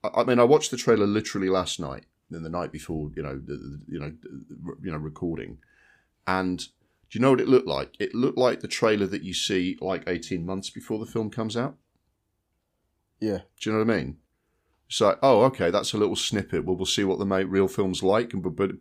I, I mean, I watched the trailer literally last night, then the night before, you know, the, the, you know, the, you know, recording, and. Do you know what it looked like? It looked like the trailer that you see like eighteen months before the film comes out. Yeah. Do you know what I mean? It's like, oh, okay, that's a little snippet. we'll, we'll see what the real film's like, and but,